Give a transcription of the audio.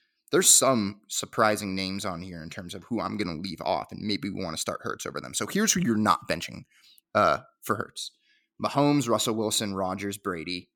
there's some surprising names on here in terms of who I'm going to leave off and maybe we want to start Hurts over them. So here's who you're not benching uh, for Hurts. Mahomes, Russell Wilson, Rogers, Brady.